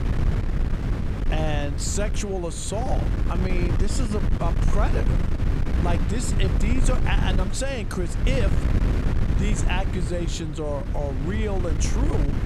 and sexual assault i mean this is a, a predator like this if these are and i'm saying chris if these accusations are are real and true